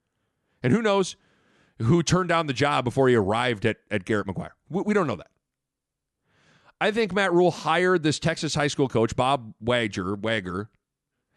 and who knows who turned down the job before he arrived at, at garrett mcguire we, we don't know that i think matt rule hired this texas high school coach bob wager wager